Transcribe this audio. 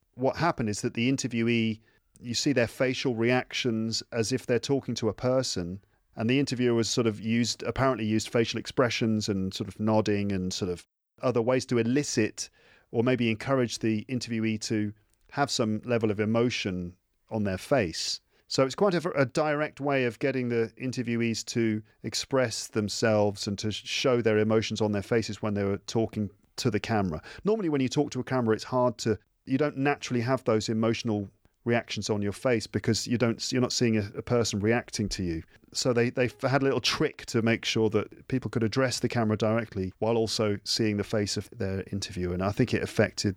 what happened is that the interviewee, you see their facial reactions as if they're talking to a person. And the interviewer was sort of used, apparently, used facial expressions and sort of nodding and sort of other ways to elicit or maybe encourage the interviewee to have some level of emotion on their face. So, it's quite a, a direct way of getting the interviewees to express themselves and to show their emotions on their faces when they were talking to the camera. Normally, when you talk to a camera, it's hard to, you don't naturally have those emotional reactions on your face because you don't you're not seeing a, a person reacting to you. So they they had a little trick to make sure that people could address the camera directly while also seeing the face of their interviewer and I think it affected